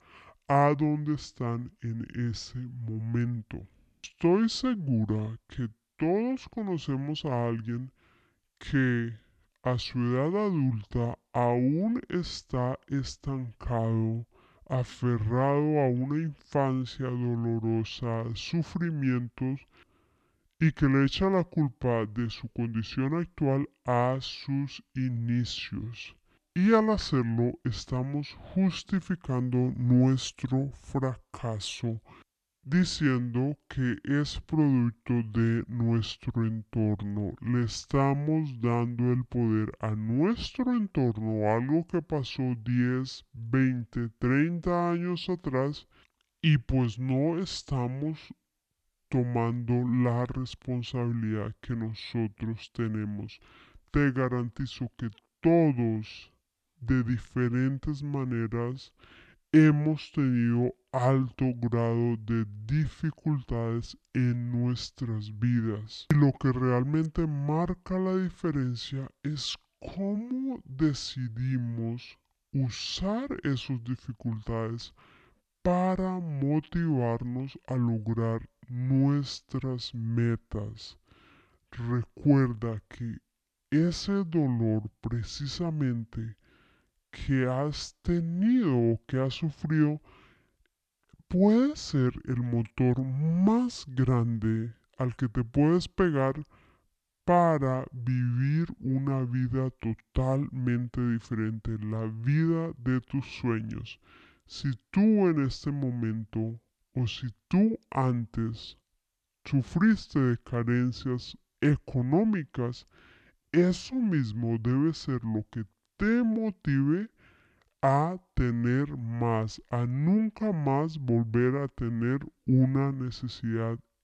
a donde están en ese momento. Estoy segura que todos conocemos a alguien que a su edad adulta aún está estancado, aferrado a una infancia dolorosa, sufrimientos y que le echa la culpa de su condición actual a sus inicios. Y al hacerlo, estamos justificando nuestro fracaso, diciendo que es producto de nuestro entorno. Le estamos dando el poder a nuestro entorno, algo que pasó 10, 20, 30 años atrás, y pues no estamos tomando la responsabilidad que nosotros tenemos. Te garantizo que todos... De diferentes maneras, hemos tenido alto grado de dificultades en nuestras vidas. Y lo que realmente marca la diferencia es cómo decidimos usar esas dificultades para motivarnos a lograr nuestras metas. Recuerda que ese dolor precisamente que has tenido o que has sufrido puede ser el motor más grande al que te puedes pegar para vivir una vida totalmente diferente, la vida de tus sueños. Si tú en este momento o si tú antes sufriste de carencias económicas, eso mismo debe ser lo que te motive a tener más, a nunca más volver a tener una necesidad